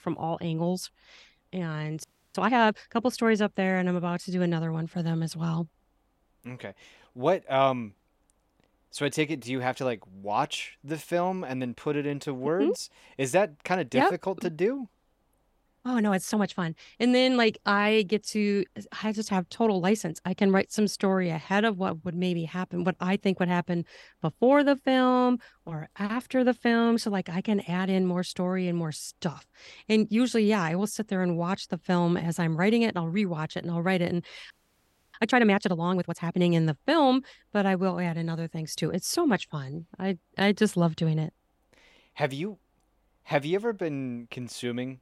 from all angles. And so I have a couple stories up there, and I'm about to do another one for them as well. Okay. what um, so I take it, do you have to like watch the film and then put it into words? Mm-hmm. Is that kind of difficult yep. to do? Oh no, it's so much fun. And then like I get to I just have total license. I can write some story ahead of what would maybe happen, what I think would happen before the film or after the film. So like I can add in more story and more stuff. And usually, yeah, I will sit there and watch the film as I'm writing it and I'll rewatch it and I'll write it and I try to match it along with what's happening in the film, but I will add in other things too. It's so much fun. I, I just love doing it. Have you have you ever been consuming